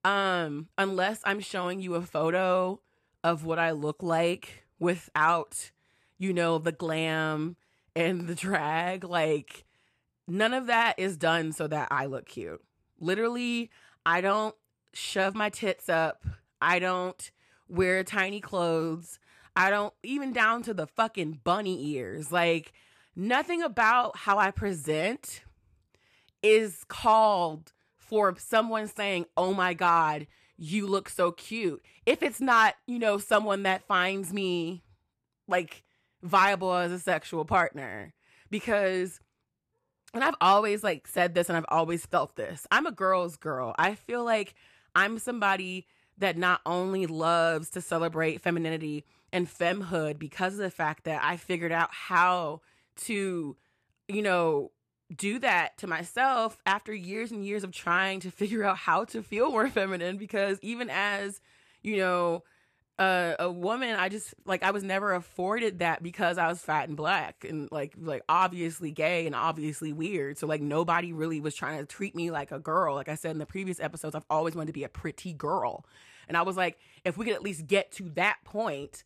Um unless I'm showing you a photo of what I look like without, you know, the glam and the drag like none of that is done so that I look cute. Literally, I don't Shove my tits up. I don't wear tiny clothes. I don't even down to the fucking bunny ears. Like, nothing about how I present is called for someone saying, Oh my God, you look so cute. If it's not, you know, someone that finds me like viable as a sexual partner. Because, and I've always like said this and I've always felt this I'm a girl's girl. I feel like I'm somebody that not only loves to celebrate femininity and femhood because of the fact that I figured out how to you know do that to myself after years and years of trying to figure out how to feel more feminine because even as you know uh, a woman i just like i was never afforded that because i was fat and black and like like obviously gay and obviously weird so like nobody really was trying to treat me like a girl like i said in the previous episodes i've always wanted to be a pretty girl and i was like if we could at least get to that point